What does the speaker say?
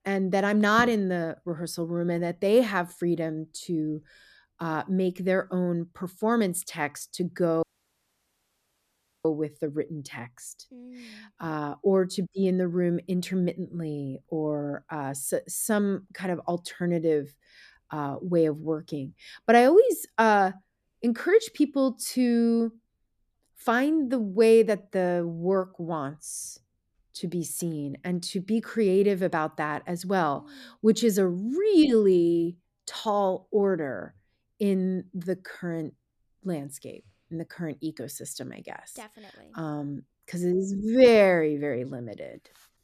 and that I'm not in the rehearsal room and that they have freedom to uh, make their own performance text to go with the written text, mm. uh, or to be in the room intermittently or uh, s- some kind of alternative uh, way of working. But I always uh, encourage people to find the way that the work wants to be seen and to be creative about that as well which is a really tall order in the current landscape in the current ecosystem i guess definitely because um, it's very very limited